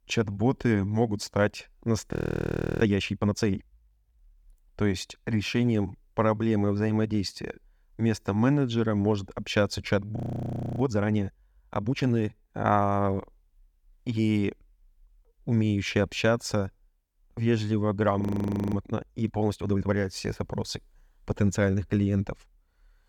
чат-боты могут стать настоящей панацеей, то есть решением проблемы взаимодействия. Вместо менеджера может общаться чат-бот, заранее обученный а, и умеющий общаться вежливо, грамотно и полностью удовлетворять все запросы потенциальных клиентов.